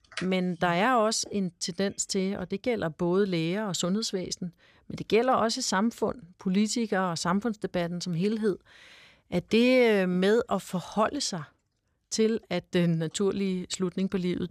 Men der er også en tendens til, og det gælder både læger og sundhedsvæsen, men det gælder også samfund, politikere og samfundsdebatten som helhed, at det med at forholde sig til at den naturlige slutning på livet,